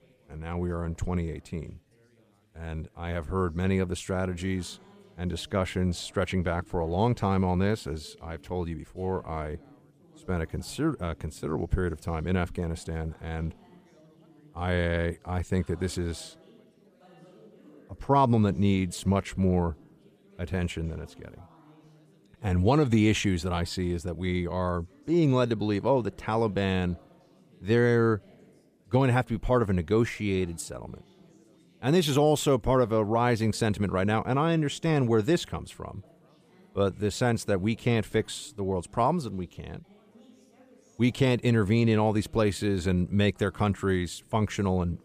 and now we are in 2018 and i have heard many of the strategies and discussions stretching back for a long time on this as i've told you before i spent a, consider- a considerable period of time in afghanistan and i i think that this is a problem that needs much more attention than it's getting and one of the issues that i see is that we are being led to believe oh the taliban they're going to have to be part of a negotiated settlement and this is also part of a rising sentiment right now and i understand where this comes from but the sense that we can't fix the world's problems and we can't we can't intervene in all these places and make their countries functional and,